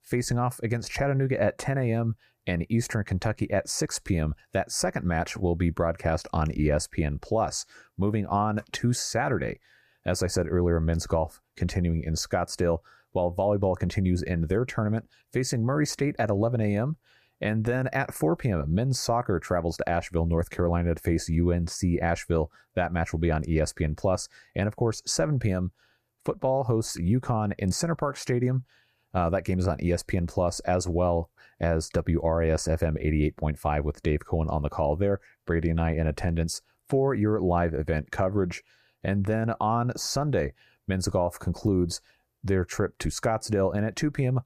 facing off against chattanooga at 10 a.m and eastern kentucky at 6 p.m that second match will be broadcast on espn plus moving on to saturday as i said earlier men's golf continuing in scottsdale while volleyball continues in their tournament facing murray state at 11 a.m. and then at 4 p.m. men's soccer travels to asheville north carolina to face unc asheville that match will be on espn plus and of course 7 p.m. football hosts UConn in center park stadium uh, that game is on espn plus as well as wras fm 88.5 with dave cohen on the call there brady and i in attendance for your live event coverage and then on sunday men's golf concludes their trip to Scottsdale, and at 2 p.m.,